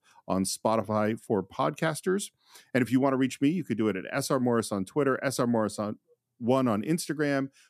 on Spotify for podcasters. And if you want to reach me, you could do it at sr morris on Twitter, sr morris on one on Instagram.